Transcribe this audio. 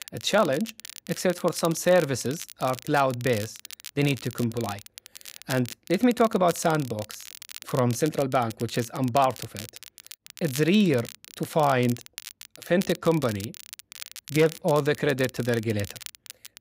a challenge, except for some services are cloud based. They need to comply. And let me talk about sandbox from central bank, which is a part of it. It's rare to find a fintech company, give all the credit to the regulator.